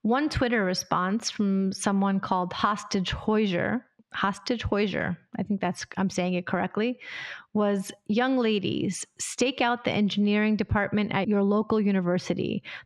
One Twitter response from someone called Hostage Hoisier, Hostage Hoisier, I think that's, I'm saying it correctly, was Young ladies, stake out the engineering department at your local university.